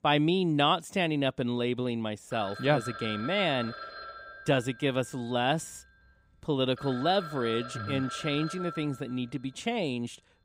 by me not standing up and labeling myself yeah. as a gay man. Does it give us less political leverage mm-hmm. in changing the things that need to be changed?